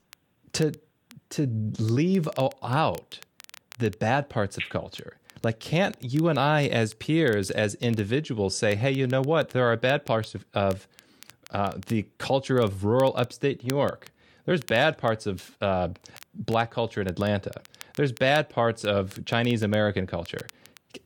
to to leave out the bad parts of culture. Like, can't you and I, as peers, as individuals, say, hey, you know what? There are bad parts of, of uh, the culture of rural upstate New York. There's bad parts of uh, black culture in Atlanta. There's bad parts of chinese American culture